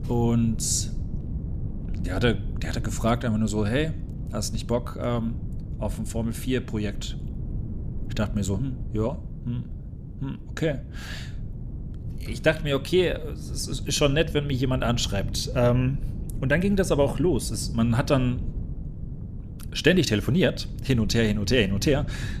Und der hatte, der hatte gefragt einfach nur so, hey, hast nicht Bock ähm, auf ein Formel 4-Projekt? Ich dachte mir so, hm, ja, hm, hm, okay. Ich dachte mir, okay, es ist schon nett, wenn mich jemand anschreibt. Ähm, und dann ging das aber auch los. Es, man hat dann ständig telefoniert, hin und her, hin und her, hin und her.